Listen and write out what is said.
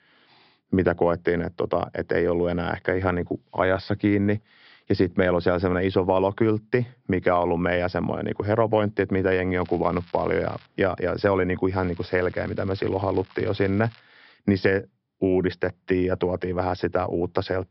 mitä koettiin, että tota, et ei ollut enää ehkä ihan niin kuin ajassa kiinni. Ja sitten meillä on siellä iso valokyltti, mikä on ollut meidän niin kuin heropointti, että mitä jengi on kuvannut paljon. Ja, ja, ja se oli niin kuin ihan niin kuin selkeä, mitä me silloin haluttiin jo sinne. Niin se, uudistettiin ja tuotiin vähän sitä uutta